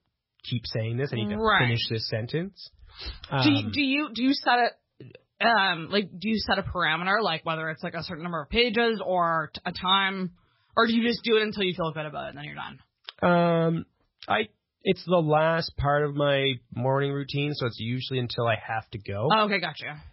keep saying this. I need to right. finish this sentence. Um, do do you do you set it? Um, like, do you set a parameter, like whether it's like a certain number of pages or t- a time, or do you just do it until you feel good about it and then you're done? Um, I it's the last part of my morning routine, so it's usually until I have to go. Oh, okay, gotcha.